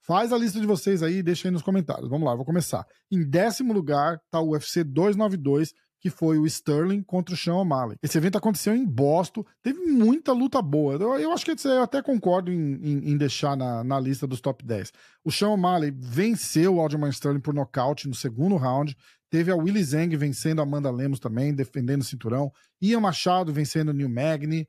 Faz a lista de vocês aí e deixa aí nos comentários. Vamos lá, eu vou começar. Em décimo lugar tá o UFC 292, que foi o Sterling contra o Sean O'Malley. Esse evento aconteceu em Boston, teve muita luta boa. Eu, eu acho que eu até concordo em, em, em deixar na, na lista dos top 10. O Sean O'Malley venceu o Alderman Sterling por nocaute no segundo round. Teve a Willie Zeng vencendo a Amanda Lemos também, defendendo o cinturão. Ian Machado vencendo o Neil Magni.